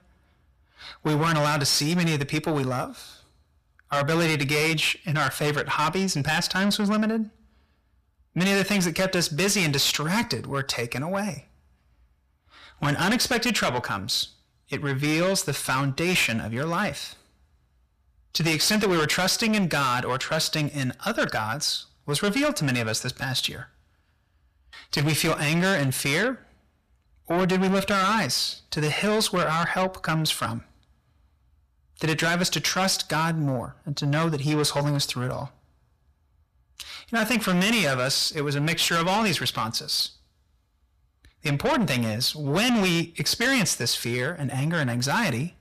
We weren't allowed to see many of the people we love. Our ability to gauge in our favorite hobbies and pastimes was limited. Many of the things that kept us busy and distracted were taken away. When unexpected trouble comes, it reveals the foundation of your life. To the extent that we were trusting in God or trusting in other gods, was revealed to many of us this past year. Did we feel anger and fear or did we lift our eyes to the hills where our help comes from? Did it drive us to trust God more and to know that he was holding us through it all? You know, I think for many of us it was a mixture of all these responses. The important thing is, when we experience this fear and anger and anxiety,